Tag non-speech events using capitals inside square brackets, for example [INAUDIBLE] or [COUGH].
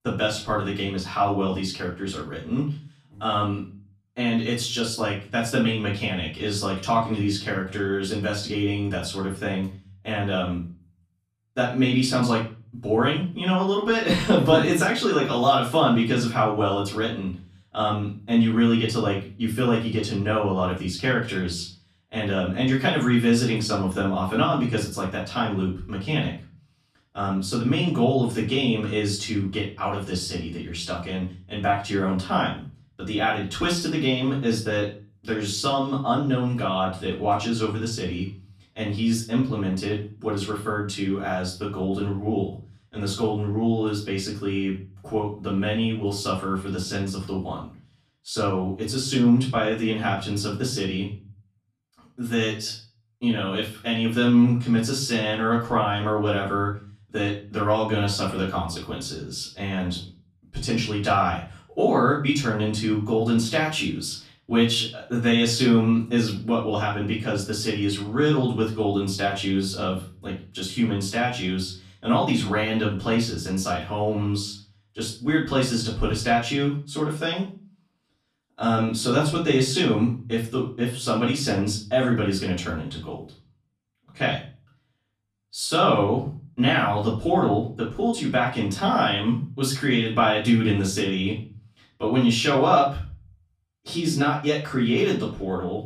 the best part of the game is how well these characters are written. Um, and it's just like that's the main mechanic is like talking to these characters, investigating that sort of thing, and um, that maybe sounds like Boring, you know, a little bit, [LAUGHS] but it's actually like a lot of fun because of how well it's written, um, and you really get to like, you feel like you get to know a lot of these characters, and um, and you're kind of revisiting some of them off and on because it's like that time loop mechanic. Um, so the main goal of the game is to get out of this city that you're stuck in and back to your own time. But the added twist to the game is that there's some unknown god that watches over the city, and he's implemented what is referred to as the golden rule and this golden rule is basically quote the many will suffer for the sins of the one so it's assumed by the inhabitants of the city that you know if any of them commits a sin or a crime or whatever that they're all going to suffer the consequences and potentially die or be turned into golden statues, which they assume is what will happen because the city is riddled with golden statues of like just human statues and all these random places inside homes, just weird places to put a statue sort of thing. Um so that's what they assume if the if somebody sends everybody's gonna turn into gold. okay. so, now, the portal that pulled you back in time was created by a dude in the city. But when you show up, he's not yet created the portal.